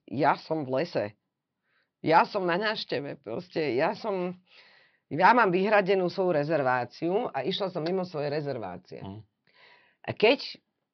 Ja som v lese. Ja som na ňašteve proste, ja som... Ja mám vyhradenú svoju rezerváciu a išla som mimo svojej rezervácie. Hm. A keď